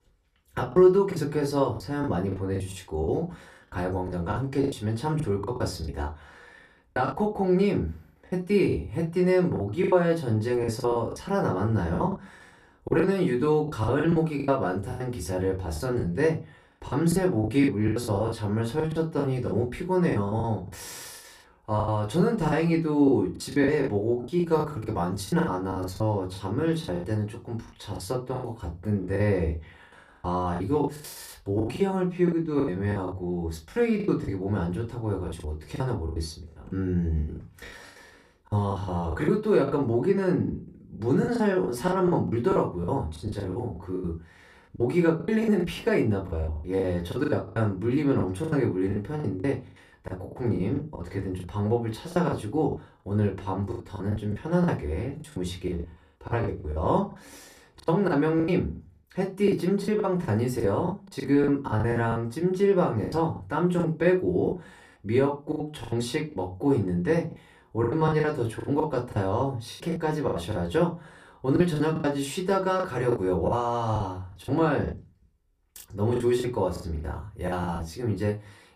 앞으로도 계속해서 사연 많이 보내주시고, 가을 광장과 함께 해주시면 참 좋을 것 같습니다. 나코콩님, 햇띠, 해띠. 햇띠는 모기와의 전쟁에서 살아남았나요? 올해는 유독 가을 모기가 많다는 기사를 봤었는데, 밤새 모기에 물려서 잠을 설쳤더니 너무 피곤해요. 아, 저는 다행히도 집에 모기가 그렇게 많지는 않아서 잠을 잘 때는 조금 푹 잤었던 것 같은데, 아, 이거, 모기 향을 피우기도 애매하고, 스프레이도 되게 몸에 안 좋다고 해가지고, 어떻게 하나 모르겠습니다. 음. 아하, 그리고 또 약간 모기는, 무는 살, 사람만 물더라고요. 진짜로. 그, 모기가 끌리는 피가 있나 봐요. 예, 저도 약간 물리면 엄청나게 물리는 편인데, 낙곡콩님 어떻게든 좀 방법을 찾아가지고, 오늘 밤부터는 좀 편안하게 주무시길 바라겠고요. 정남영님, 햇띠 찜질방 다니세요. 지금 아내랑 찜질방에서 땀좀 빼고 미역국 정식 먹고 있는데 오랜만이라 더 좋은 것 같아요. 식혜까지 마셔야죠. 오늘 저녁까지 쉬다가 가려고요. 와, 정말 너무 좋으실 것 같습니다. 야, 지금 이제